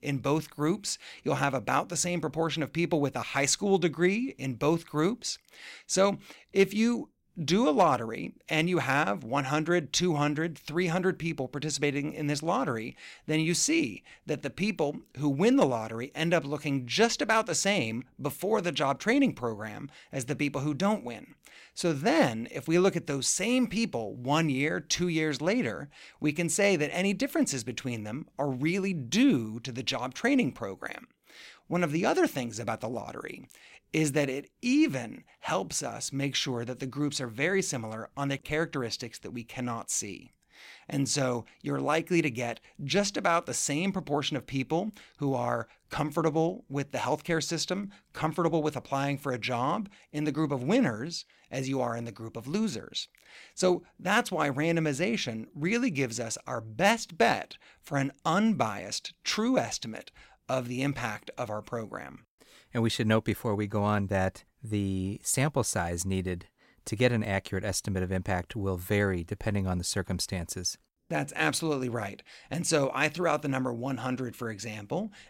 in both groups. You'll have about the same proportion of people with a high school degree in both groups. So if you do a lottery and you have 100, 200, 300 people participating in this lottery, then you see that the people who win the lottery end up looking just about the same before the job training program as the people who don't win. So then, if we look at those same people one year, two years later, we can say that any differences between them are really due to the job training program. One of the other things about the lottery is that it even helps us make sure that the groups are very similar on the characteristics that we cannot see. And so you're likely to get just about the same proportion of people who are comfortable with the healthcare system, comfortable with applying for a job in the group of winners as you are in the group of losers. So that's why randomization really gives us our best bet for an unbiased, true estimate. Of the impact of our program. And we should note before we go on that the sample size needed to get an accurate estimate of impact will vary depending on the circumstances. That's absolutely right. And so I threw out the number 100, for example.